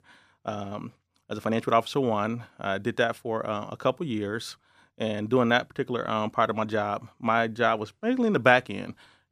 um, as a financial officer one i did that for uh, a couple years and doing that particular um, part of my job, my job was mainly in the back end,